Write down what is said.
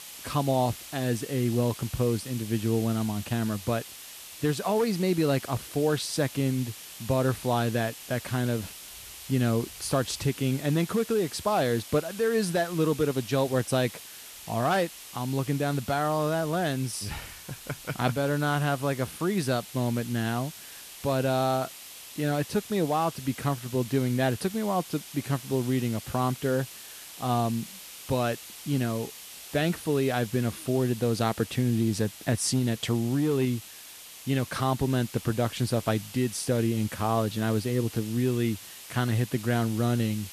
come off as a well-composed individual when I'm on camera, but there's always maybe like a four-second butterfly that, that kind of, you know, starts ticking and then quickly expires. But there is that little bit of a jolt where it's like, all right, I'm looking down the barrel of that lens. I better not have like a freeze up moment now, but uh, you know it took me a while to be comfortable doing that. It took me a while to be comfortable reading a prompter, um, but you know thankfully I've been afforded those opportunities at at CNET to really you know complement the production stuff I did study in college, and I was able to really kind of hit the ground running